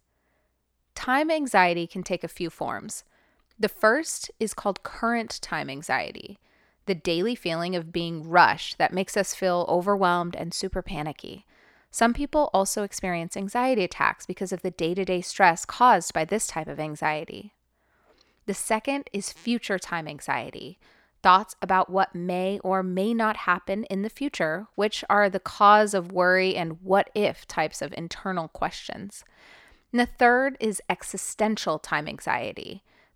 Time anxiety can take a few forms. The first is called current time anxiety the daily feeling of being rushed that makes us feel overwhelmed and super panicky. Some people also experience anxiety attacks because of the day to day stress caused by this type of anxiety. The second is future time anxiety, thoughts about what may or may not happen in the future, which are the cause of worry and what if types of internal questions. And the third is existential time anxiety,